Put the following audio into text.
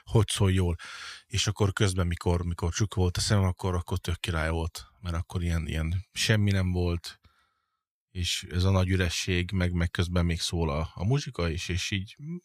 hogy szól jól. És akkor közben, mikor, mikor csuk volt a szem, akkor, akkor tök király volt, mert akkor ilyen, ilyen semmi nem volt, és ez a nagy üresség, meg, meg közben még szól a, a muzsika is, és így